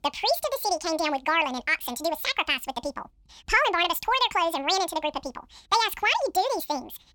The priest of the city came down with garland and oxen to do a sacrifice with the people. Paul and Barnabas tore their clothes and ran into the group of people. They asked, Why do you do these things?